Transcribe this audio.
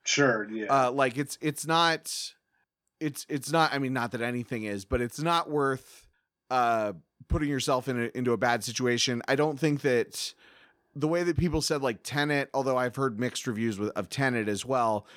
Sure. Yeah. Uh, like it's it's not it's it's not I mean not that anything is but it's not worth uh putting yourself in a, into a bad situation. I don't think that the way that people said like Tenet, although I've heard mixed reviews with, of Tenet as well,